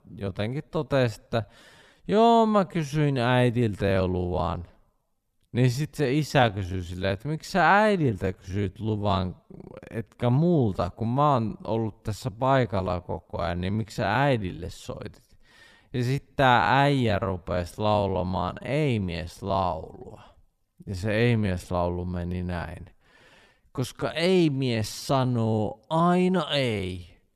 jotenkin totesi, että joo, mä kysyin äidiltä jo luvan, niin sitten se isä kysyi silleen, että miksi sä äidiltä kysyt luvan, etkä muulta, kun mä oon ollut tässä paikalla koko ajan, niin miksi sä äidille soitit? Ja sitten tämä äijä rupesi laulamaan ei-mies laulua. Ja se ei-mies laulu meni näin. Koska ei-mies sanoo aina ei, ei.